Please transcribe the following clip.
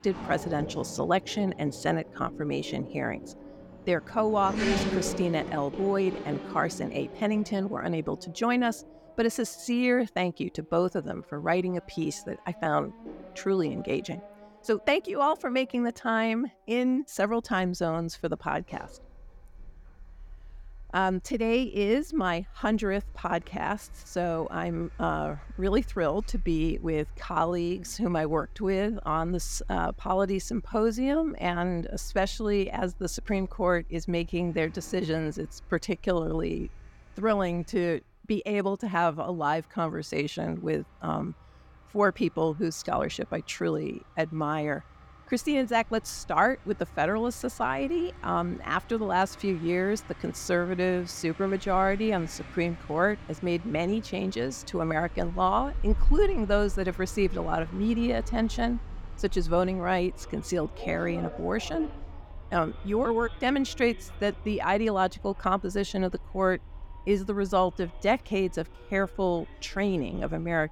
presidential selection and Senate confirmation hearings. Their co authors, Christina L. Boyd and Carson A. Pennington, were unable to join us, but a sincere thank you to both of them for writing a piece that I found truly engaging. So thank you all for making the time in several time zones for the podcast. Um, today is my 100th podcast. So I'm uh, really thrilled to be with colleagues whom I worked with on this uh, Polity Symposium. And especially as the Supreme Court is making their decisions, it's particularly thrilling to be able to have a live conversation with um, four people whose scholarship I truly admire. Christine and Zach, let's start with the Federalist Society. Um, after the last few years, the conservative supermajority on the Supreme Court has made many changes to American law, including those that have received a lot of media attention, such as voting rights, concealed carry, and abortion. Um, your work demonstrates that the ideological composition of the court is the result of decades of careful training of